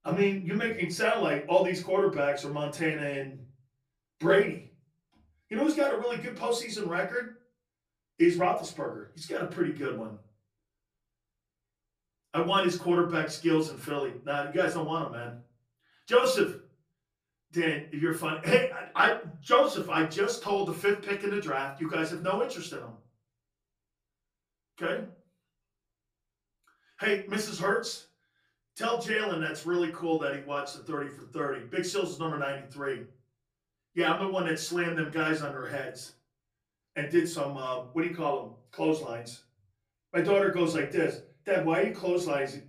I mean, you're making it sound like all these quarterbacks are Montana and Brady. You know who's got a really good postseason record? Is Roethlisberger. He's got a pretty good one. I want his quarterback skills in Philly. Now nah, you guys don't want him, man. Joseph dan you're funny hey I, I joseph i just told the fifth pick in the draft you guys have no interest in them okay hey mrs hertz tell jalen that's really cool that he watched the 30 for 30 big seals is number 93 yeah i'm the one that slammed them guys on their heads and did some uh, what do you call them clotheslines my daughter goes like this dad why are you